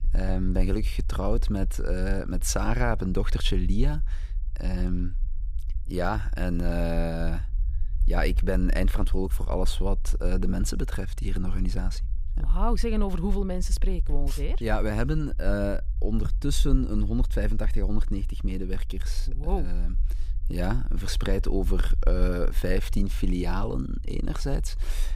Ik um, ben gelukkig getrouwd met, uh, met Sarah, heb een dochtertje, Lia. Um, ja, en uh, ja, ik ben eindverantwoordelijk voor alles wat uh, de mensen betreft hier in de organisatie. Hou ja. wow, zeggen over hoeveel mensen spreken we ongeveer? Ja, we hebben uh, ondertussen een 185, 190 medewerkers wow. uh, ja, verspreid over uh, 15 filialen enerzijds.